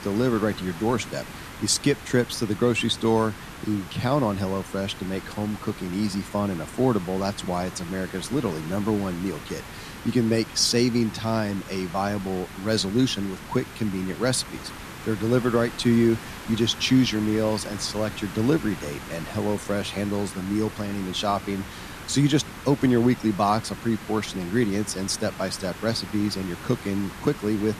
delivered right to your doorstep. You skip trips to the grocery store. You can count on HelloFresh to make home cooking easy, fun, and affordable. That's why it's America's literally number one meal kit. You can make saving time a viable resolution with quick, convenient recipes. They're delivered right to you. You just choose your meals and select your delivery date. And HelloFresh handles the meal planning and shopping. So you just open your weekly box of pre-portioned ingredients and step-by-step recipes and you're cooking quickly with